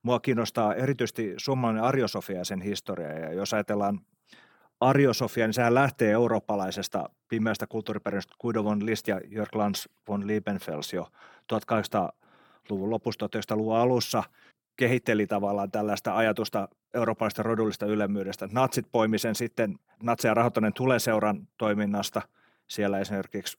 mua kiinnostaa erityisesti suomalainen Ariosofia ja sen historia. Ja jos ajatellaan Ariosofia, niin sehän lähtee eurooppalaisesta pimeästä kulttuuriperinnöstä Guido von List ja Jörg Lanz von Liebenfels jo 1800-luvun lopusta, 1900-luvun alussa kehitteli tavallaan tällaista ajatusta eurooppalaisesta rodullista ylemmyydestä. Natsit poimisen sitten natseja rahoittaneen tuleseuran toiminnasta. Siellä esimerkiksi